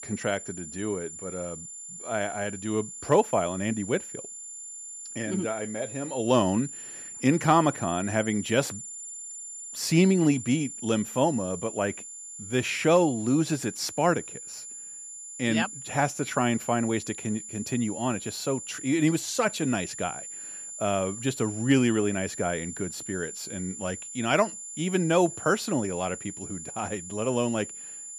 contracted to do it but uh, I, I had to do a profile on andy whitfield and mm-hmm. i met him alone in comic-con having just seemingly beat lymphoma but like the show loses its spartacus and yep. has to try and find ways to con- continue on it's just so true and he was such a nice guy uh, just a really really nice guy in good spirits and like you know i don't even know personally a lot of people who died let alone like